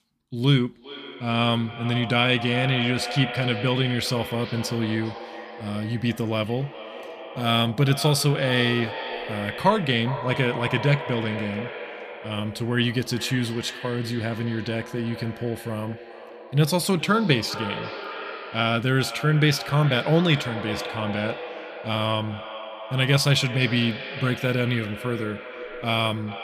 loop um and then you die again and you just keep kind of building yourself up until you uh, you beat the level um but it's also a uh, card game like a like a deck building game um to where you get to choose which cards you have in your deck that you can pull from and it's also a turn-based game uh there is turn-based combat only turn-based combat um and I guess I should maybe break that down even further um